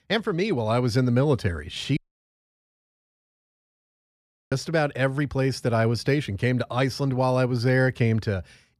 and for me while I was in the military. She just about every place that I was stationed, came to Iceland while I was there, came to